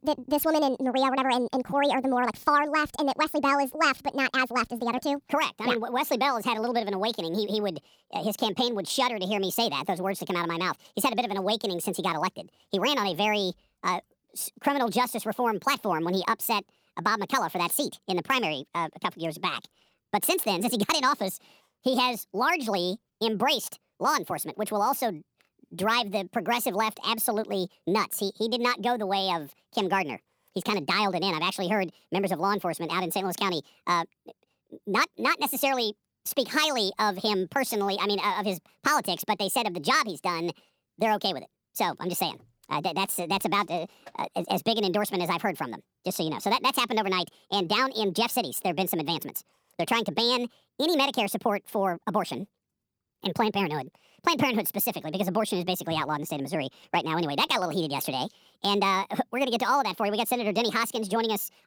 that this woman and Maria or whatever and, and Corey are the more like far left and that Wesley Bell is left but not as left as the other two? Correct. I yeah. mean, Wesley Bell has had a little bit of an awakening. He, he would, uh, his campaign would shudder to hear me say that, those words to come out of my mouth. He's had a bit of an awakening since he got elected. He ran on a very uh, s- criminal justice reform platform when he upset. Bob McCullough for that seat in the primary uh, a couple of years back. But since then, since he got in office, he has largely embraced law enforcement, which will also drive the progressive left absolutely nuts. He, he did not go the way of Kim Gardner, he's kind of dialed it in. I've actually heard members of law enforcement out in St. Louis County. Uh, not not necessarily speak highly of him personally, I mean, uh, of his politics, but they said of the job he's done, they're okay with it. So I'm just saying uh, that's uh, that's about uh, uh, as, as big an endorsement as I've heard from them, just so you know, so that that's happened overnight. And down in Jeff Cities, there have been some advancements. They're trying to ban any Medicare support for abortion. And Planned Parenthood, Planned Parenthood specifically, because abortion is basically outlawed in the state of Missouri right now. Anyway, that got a little heated yesterday, and uh, we're going to get to all of that for you. We got Senator Denny Hoskins joining us